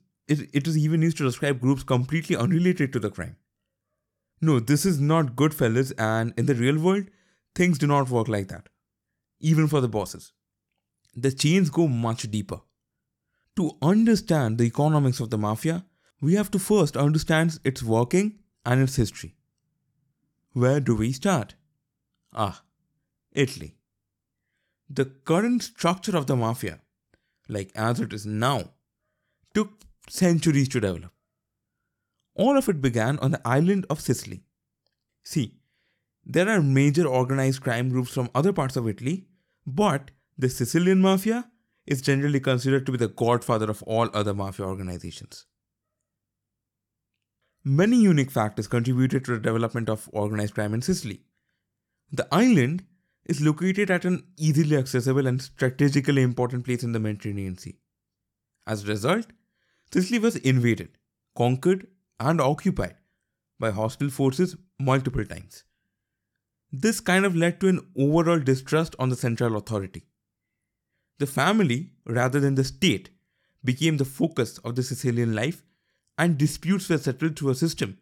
it, it is even used to describe groups completely unrelated to the crime. No, this is not good, fellas, and in the real world, things do not work like that, even for the bosses. The chains go much deeper. To understand the economics of the mafia, we have to first understand its working and its history. Where do we start? Ah, Italy. The current structure of the mafia, like as it is now, took centuries to develop. All of it began on the island of Sicily. See, there are major organized crime groups from other parts of Italy, but the Sicilian Mafia is generally considered to be the godfather of all other mafia organizations. Many unique factors contributed to the development of organized crime in Sicily. The island is located at an easily accessible and strategically important place in the Mediterranean Sea. As a result, Sicily was invaded, conquered, And occupied by hostile forces multiple times. This kind of led to an overall distrust on the central authority. The family, rather than the state, became the focus of the Sicilian life, and disputes were settled through a system